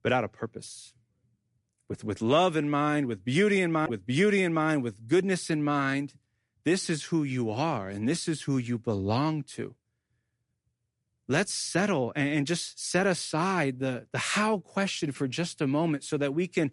but out of purpose. With with love in mind, with beauty in mind, with beauty in mind, with goodness in mind, this is who you are, and this is who you belong to. Let's settle and just set aside the, the how question for just a moment so that we can